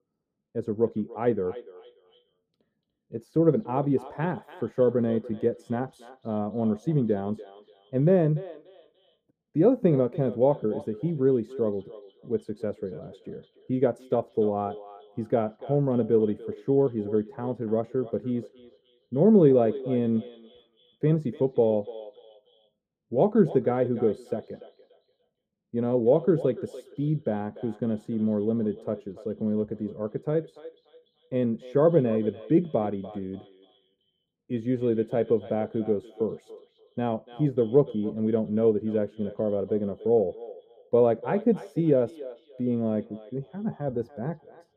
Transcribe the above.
as a rookie either it's sort of an obvious path for charbonnet to get snaps uh, on receiving downs and then the other thing about kenneth walker is that he really struggled with success rate last year, he got stuffed a lot. He's got home run ability for sure. He's a very talented rusher, but he's normally like in fantasy football, Walker's the guy who goes second. You know, Walker's like the speed back who's going to see more limited touches, like when we look at these archetypes. And Charbonnet, the big bodied dude, is usually the type of back who goes first. Now he's the rookie, and we don't know that he's actually going to carve out a big enough role. But like I could see us being like, we kind of have this backwards.